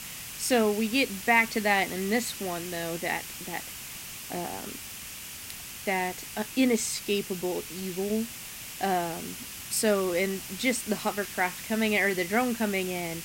so we get back to that in this one though that that um that uh, inescapable evil um so and just the hovercraft coming in or the drone coming in